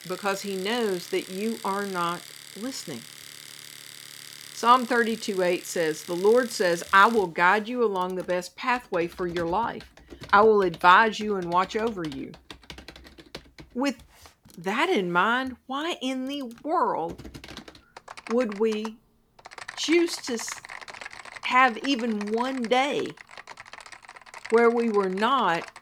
because He knows that you are not listening? Psalm 32 8 says, The Lord says, I will guide you along the best pathway for your life. I will advise you and watch over you. With that in mind, why in the world would we choose to have even one day where we were not